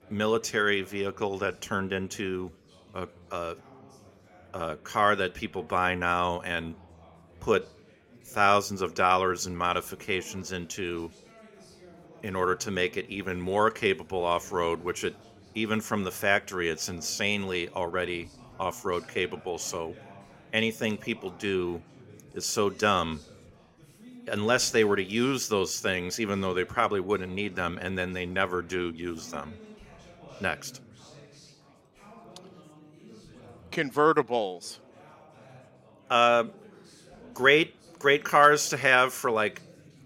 military vehicle that turned into a, a a car that people buy now and put thousands of dollars in modifications into in order to make it even more capable off road. Which it even from the factory, it's insanely already. Off road capable. So anything people do is so dumb unless they were to use those things, even though they probably wouldn't need them. And then they never do use them. Next. Convertibles. Uh, great, great cars to have for like